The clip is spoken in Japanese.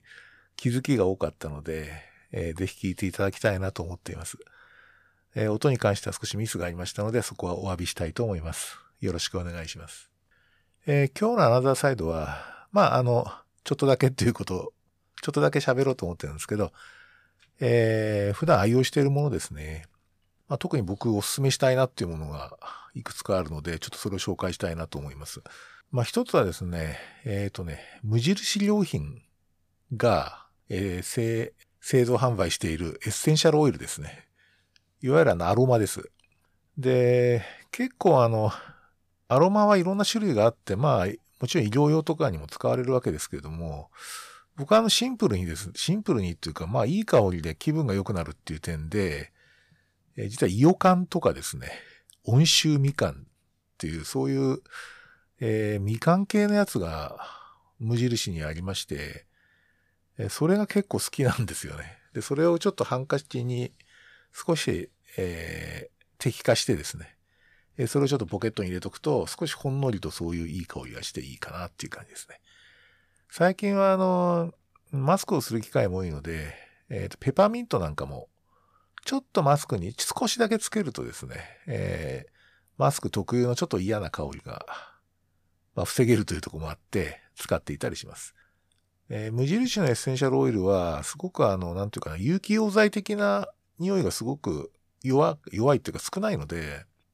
、気づきが多かったので、えー、ぜひ聞いていただきたいなと思っています。えー、音に関しては少しミスがありましたので、そこはお詫びしたいと思います。よろしくお願いします。えー、今日のアナザーサイドは、まあ、あの、ちょっとだけということちょっとだけ喋ろうと思ってるんですけど、えー、普段愛用しているものですね。まあ、特に僕お勧すすめしたいなっていうものがいくつかあるので、ちょっとそれを紹介したいなと思います。まあ一つはですね、えっ、ー、とね、無印良品が、えー、製,製造販売しているエッセンシャルオイルですね。いわゆるアロマです。で、結構あの、アロマはいろんな種類があって、まあもちろん医療用とかにも使われるわけですけれども、僕はあのシンプルにです。シンプルにというかまあいい香りで気分が良くなるっていう点で、実は、イオカンとかですね、温州みかんっていう、そういう、えー、みかん系のやつが、無印にありまして、え、それが結構好きなんですよね。で、それをちょっとハンカチに、少し、えー、適化してですね、え、それをちょっとポケットに入れとくと、少しほんのりとそういういい香りがしていいかなっていう感じですね。最近は、あの、マスクをする機会も多いので、えっ、ー、と、ペパーミントなんかも、ちょっとマスクに少しだけつけるとですね、えー、マスク特有のちょっと嫌な香りが、まあ、防げるというところもあって、使っていたりします。えー、無印のエッセンシャルオイルは、すごくあの、何ていうかな、有機溶剤的な匂いがすごく弱、弱いというか少ないので、うん